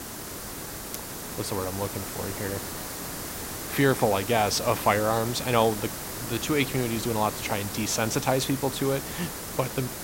what's the word I'm looking for here? Fearful, I guess, of firearms. I know the, the two A community is doing a lot to try and desensitize people to it, but the